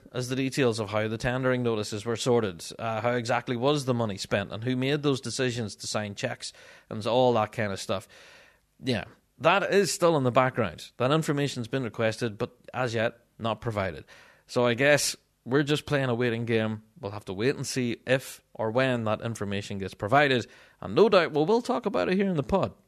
is the details of how the tendering notices were sorted? Uh, how exactly was the money spent and who made those decisions to sign checks and all that kind of stuff? yeah, that is still in the background. that information has been requested, but as yet not provided. so i guess we're just playing a waiting game. we'll have to wait and see if or when that information gets provided. and no doubt we'll, we'll talk about it here in the pod.